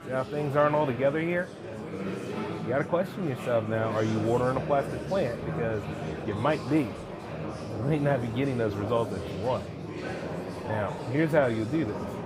See how things aren't all together here? You gotta question yourself now. Are you watering a plastic plant? Because you might be. You might not be getting those results that you want. Now, here's how you'll do this